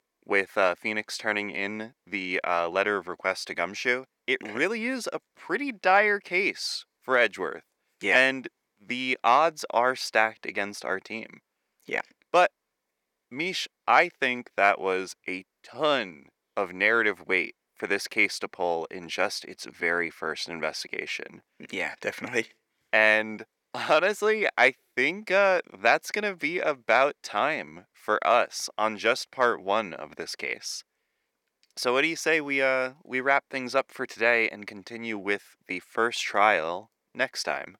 with uh, Phoenix turning in the uh, letter of request to Gumshoe, it really is a pretty dire case for Edgeworth. Yeah. And the odds are stacked against our team. Yeah. But Mish, I think that was a ton. Of narrative weight for this case to pull in just its very first investigation. Yeah, definitely. And honestly, I think uh, that's gonna be about time for us on just part one of this case. So, what do you say we uh, we wrap things up for today and continue with the first trial next time?